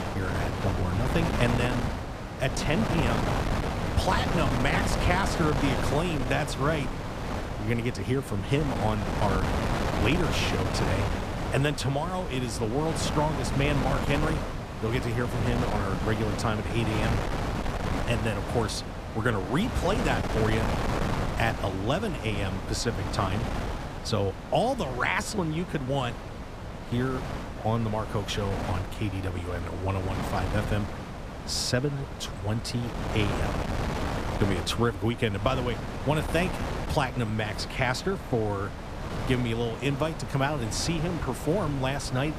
here at Double or Nothing. And then at 10 PM, Platinum Max Casker of the Acclaimed. That's right. You're going to get to hear from him on our later show today. And then tomorrow it is the world's strongest man, Mark Henry. You'll get to hear from him on our regular time at eight a.m. And then, of course, we're going to replay that for you at eleven AM Pacific time. So all the wrestling you could want here on the Mark Hoke Show on KDWN 101.5 FM, 7:20 a.m. It's gonna be a terrific weekend. And by the way, I want to thank Platinum Max Caster for giving me a little invite to come out and see him perform last night